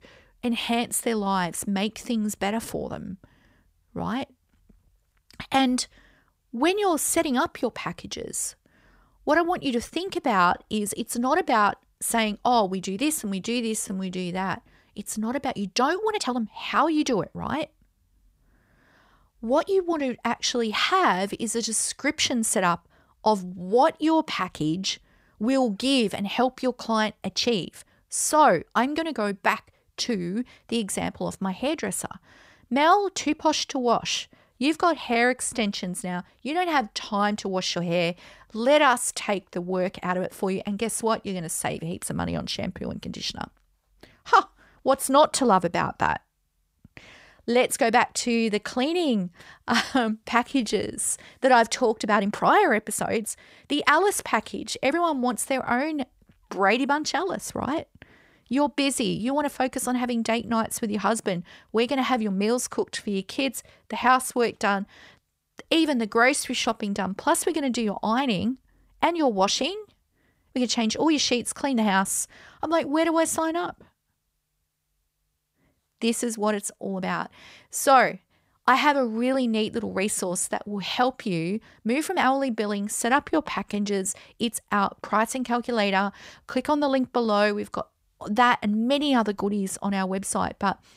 enhance their lives, make things better for them, right? And when you're setting up your packages, what I want you to think about is it's not about saying, oh, we do this and we do this and we do that. It's not about you don't want to tell them how you do it, right? What you want to actually have is a description set up of what your package will give and help your client achieve. So I'm going to go back to the example of my hairdresser. Mel, too posh to wash. You've got hair extensions now. You don't have time to wash your hair. Let us take the work out of it for you. And guess what? You're going to save heaps of money on shampoo and conditioner. Ha! Huh. What's not to love about that? Let's go back to the cleaning um, packages that I've talked about in prior episodes. The Alice package, everyone wants their own Brady Bunch Alice, right? You're busy. You want to focus on having date nights with your husband. We're going to have your meals cooked for your kids, the housework done, even the grocery shopping done. Plus, we're going to do your ironing and your washing. We can change all your sheets, clean the house. I'm like, where do I sign up? This is what it's all about. So, I have a really neat little resource that will help you move from hourly billing, set up your packages. It's our pricing calculator. Click on the link below. We've got that and many other goodies on our website. But